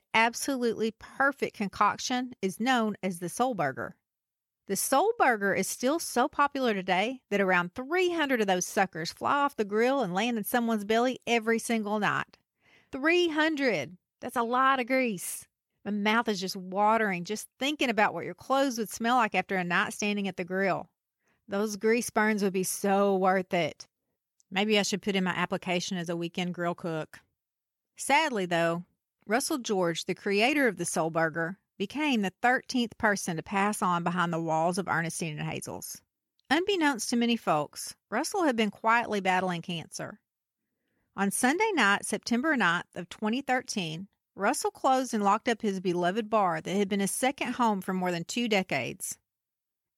absolutely perfect concoction is known as the soul burger. The soul burger is still so popular today that around 300 of those suckers fly off the grill and land in someone's belly every single night. 300! That's a lot of grease. My mouth is just watering just thinking about what your clothes would smell like after a night standing at the grill. Those grease burns would be so worth it. Maybe I should put in my application as a weekend grill cook. Sadly, though, Russell George, the creator of the Soul Burger, became the thirteenth person to pass on behind the walls of Ernestine and Hazel's. Unbeknownst to many folks, Russell had been quietly battling cancer on sunday night september 9th of twenty thirteen russell closed and locked up his beloved bar that had been his second home for more than two decades